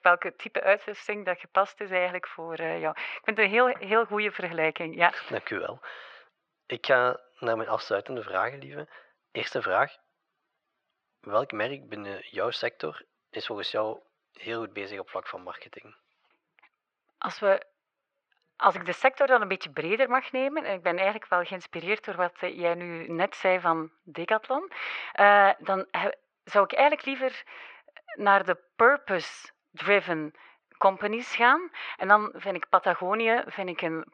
welke type uitrusting dat gepast is eigenlijk voor uh, jou. Ik vind het een heel, heel goede vergelijking. Ja. Dank u wel. Ik ga naar mijn afsluitende vragen, lieve. Eerste vraag. Welk merk binnen jouw sector is volgens jou heel goed bezig op vlak van marketing? Als, we, als ik de sector dan een beetje breder mag nemen, en ik ben eigenlijk wel geïnspireerd door wat jij nu net zei van Decathlon, uh, dan he, zou ik eigenlijk liever naar de purpose-driven companies gaan. En dan vind ik Patagonië, vind ik een